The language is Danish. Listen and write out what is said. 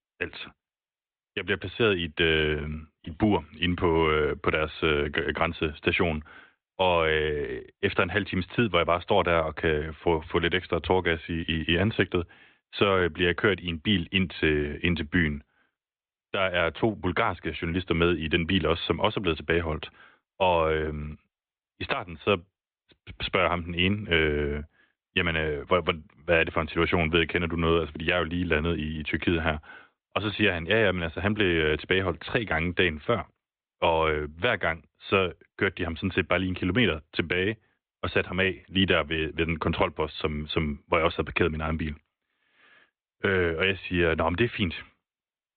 alt. Jeg bliver placeret i et, øh, et bur inde på, øh, på deres øh, grænsestation. Og øh, efter en halv times tid, hvor jeg bare står der og kan få, få lidt ekstra torgas i, i, i ansigtet, så øh, bliver jeg kørt i en bil ind til, ind til byen. Der er to bulgarske journalister med i den bil også, som også er blevet tilbageholdt. Og øh, i starten så spørger jeg ham den ene. Øh, Jamen, øh, hvor, hvor, hvad er det for en situation? Ved kender du noget? Altså, fordi jeg er jo lige landet i, i Tyrkiet her. Og så siger han, ja, ja, men altså, han blev øh, tilbageholdt tre gange dagen før, og øh, hver gang, så kørte de ham sådan set bare lige en kilometer tilbage, og satte ham af, lige der ved, ved den kontrolpost, som, som hvor jeg også havde parkeret min egen bil. Øh, og jeg siger, nå, men det er fint.